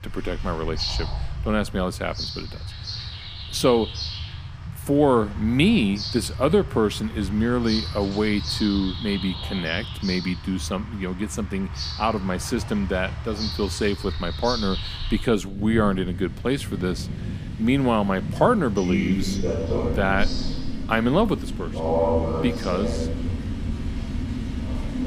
to protect my relationship don't ask me how this happens but it does so for me this other person is merely a way to maybe connect maybe do some you know get something out of my system that doesn't feel safe with my partner because we aren't in a good place for this meanwhile my partner believes that i'm in love with this person because